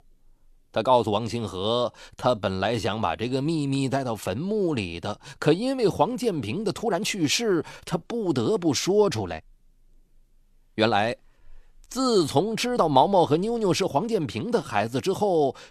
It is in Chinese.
。他告诉王清河，他本来想把这个秘密带到坟墓里的，可因为黄建平的突然去世，他不得不说出来。原来，自从知道毛毛和妞妞是黄建平的孩子之后